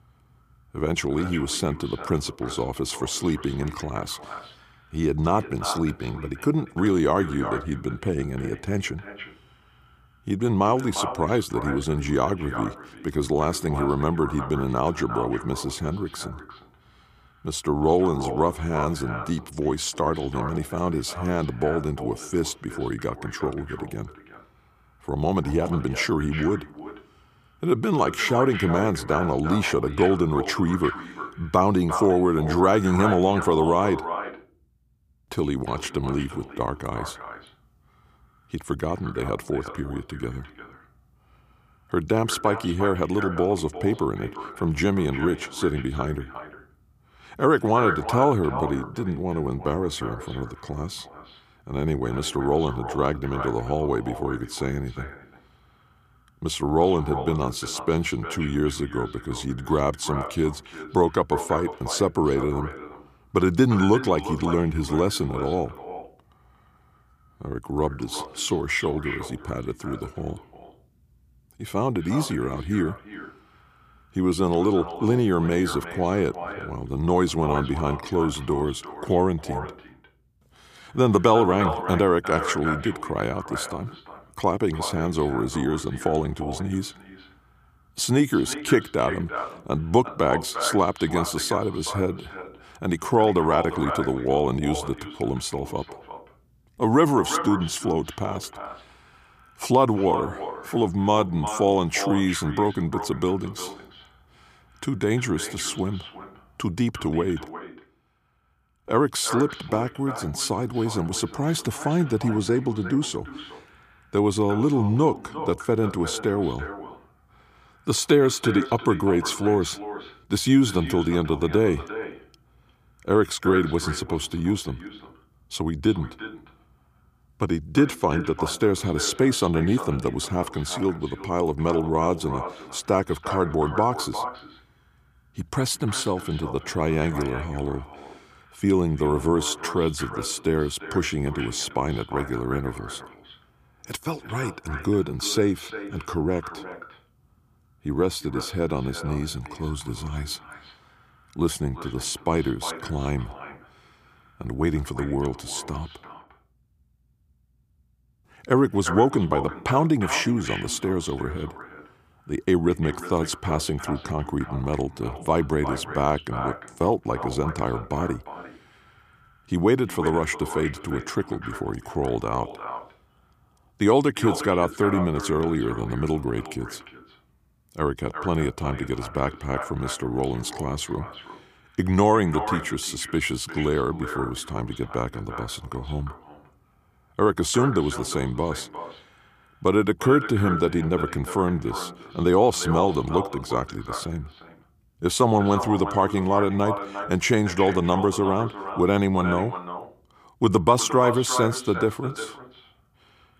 eventually he was sent to the principal's office for sleeping in class. he had not been sleeping, but he couldn't really argue that he'd been paying any attention. he'd been mildly surprised that he was in geography, because the last thing he remembered he'd been in algebra with mrs. hendrickson. mr. rowland's rough hands and deep voice startled him, and he found his hand balled into a fist before he got control of it again. For a moment he hadn't been sure he would. It had been like shouting commands down a leash at a golden retriever, bounding forward and dragging him along for the ride. Tilly watched him leave with dark eyes. He'd forgotten they had fourth period together. Her damp, spiky hair had little balls of paper in it from Jimmy and Rich sitting behind her. Eric wanted to tell her, but he didn't want to embarrass her in front of the class. And anyway, Mr. Rowland had dragged him into the hallway before he could say anything. Mr. Rowland had been on suspension 2 years ago because he'd grabbed some kids, broke up a fight, and separated them, but it didn't look like he'd learned his lesson at all. Eric rubbed his sore shoulder as he padded through the hall. He found it easier out here. He was in a little linear maze of quiet while the noise went on behind closed doors, quarantined. Then the bell rang, and Eric actually did cry out this time, clapping his hands over his ears and falling to his knees. Sneakers kicked at him, and book bags slapped against the side of his head, and he crawled erratically to the wall and used it to pull himself up. A river of students flowed past flood water, full of mud and fallen trees and broken bits of buildings. Too dangerous to swim, too deep to wade. Eric slipped backwards and sideways and was surprised to find that he was able to do so. There was a little nook that fed into a stairwell. The stairs to the upper grade's floors, disused until the end of the day. Eric's grade wasn't supposed to use them, so he didn't. But he did find that the stairs had a space underneath them that was half concealed with a pile of metal rods and a stack of cardboard boxes. He pressed himself into the triangular hollow. Feeling the reverse treads of the stairs pushing into his spine at regular intervals. It felt right and good and safe and correct. He rested his head on his knees and closed his eyes, listening to the spiders climb and waiting for the world to stop. Eric was woken by the pounding of shoes on the stairs overhead, the arrhythmic thuds passing through concrete and metal to vibrate his back and what felt like his entire body. He waited for the rush to fade to a trickle before he crawled out. The older kids got out thirty minutes earlier than the middle grade kids. Eric had plenty of time to get his backpack from Mr. Rowland's classroom, ignoring the teacher's suspicious glare before it was time to get back on the bus and go home. Eric assumed it was the same bus, but it occurred to him that he'd never confirmed this, and they all smelled and looked exactly the same. If someone went through the parking lot at night and changed all the numbers around, would anyone know? Would the bus drivers sense the difference?